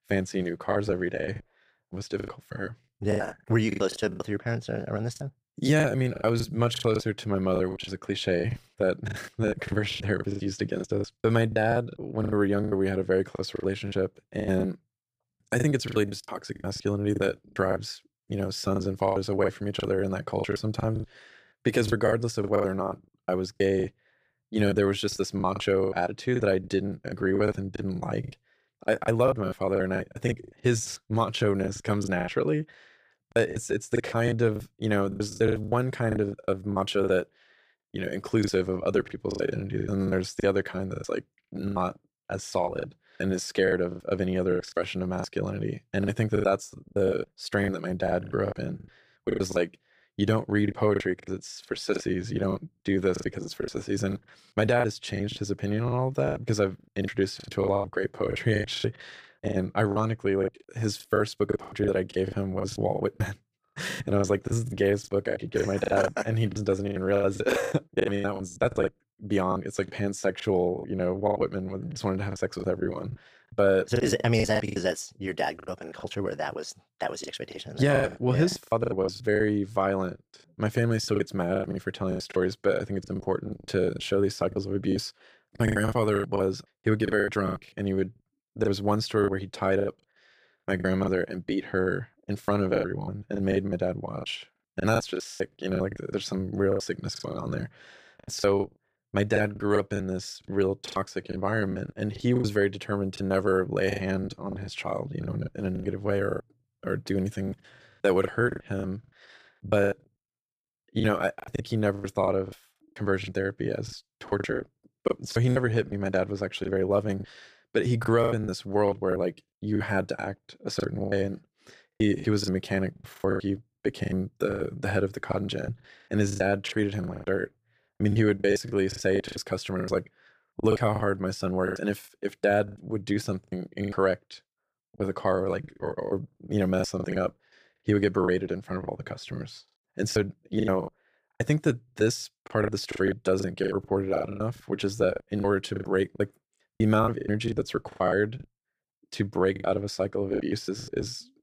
fancy new cars every day it was difficult for her. Yeah. Were you close to both of your parents around this time? Yeah. I mean, I was much closer to my mother, which is a cliche that, that conversion therapists used against us. But my dad, when we were younger, we had a very close relationship. And i think it's really just toxic masculinity that drives you know sons and fathers away from each other in that culture sometimes because regardless of whether or not i was gay you know there was just this macho attitude that i didn't agree with and didn't like i i loved my father and i i think his macho-ness comes naturally but it's it's the kind of you know there's there's one kind of of macho that you know inclusive of other people's identities and then there's the other kind that's like not as solid and is scared of of any other expression of masculinity and i think that that's the strain that my dad grew up in which is like you don't read poetry because it's for sissies you don't do this because it's for sissies and my dad has changed his opinion on all of that because i've introduced him to a lot of great poetry actually and ironically like his first book of poetry that i gave him was Walt Whitman and I was like, "This is the gayest book I could give my dad," and he just doesn't even realize it. yeah, I mean that was that's like beyond. It's like pansexual. You know, Walt Whitman just wanted to have sex with everyone. But so is it, I mean, is that because that's your dad grew up in a culture where that was that was the expectation? Yeah. Car? Well, yeah. his father was very violent. My family still gets mad at me for telling these stories, but I think it's important to show these cycles of abuse. My grandfather was. He would get very drunk, and he would. There was one story where he tied up my grandmother and beat her in front of everyone and made my dad watch and that's just sick you know like there's some real sickness going on there and so my dad grew up in this real toxic environment and he was very determined to never lay a hand on his child you know in a negative way or or do anything that would hurt him but you know i, I think he never thought of conversion therapy as torture but so he never hit me my dad was actually very loving but he grew up in this world where like you had to act a certain way and he he was a mechanic before he became the, the head of the cotton gin and his dad treated him like dirt i mean he would basically say to his customers like look how hard my son works and if, if dad would do something incorrect with a car or like or, or you know mess something up he would get berated in front of all the customers and so you know i think that this part of the story doesn't get reported out enough which is that in order to break like the amount of energy that's required to break out of a cycle of abuse is, is